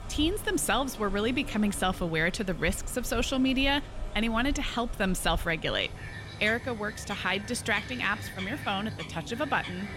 teens themselves were really becoming self-aware to the risks of social media and he wanted to help them self-regulate erica works to hide distracting apps from your phone at the touch of a button